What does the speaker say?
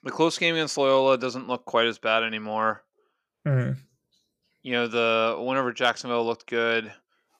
the close game against Loyola doesn't look quite as bad anymore. Mm-hmm. You know, the whenever Jacksonville looked good,